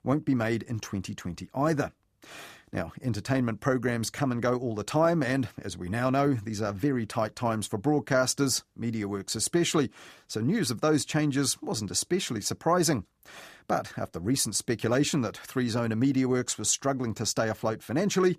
won't be made in 2020 either. Now, entertainment programs come and go all the time, and as we now know, these are very tight times for broadcasters, Mediaworks especially. So, news of those changes wasn't especially surprising. But after recent speculation that Three's owner Mediaworks was struggling to stay afloat financially,